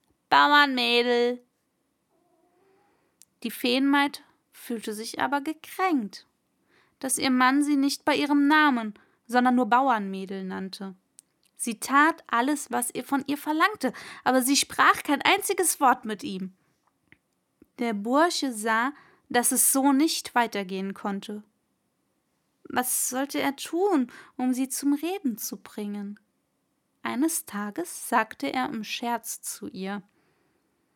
Bauernmädel! Die Feenmaid fühlte sich aber gekränkt, dass ihr Mann sie nicht bei ihrem Namen, sondern nur Bauernmädel nannte. Sie tat alles, was er von ihr verlangte, aber sie sprach kein einziges Wort mit ihm. Der Bursche sah, dass es so nicht weitergehen konnte. Was sollte er tun, um sie zum Reden zu bringen? Eines Tages sagte er im Scherz zu ihr,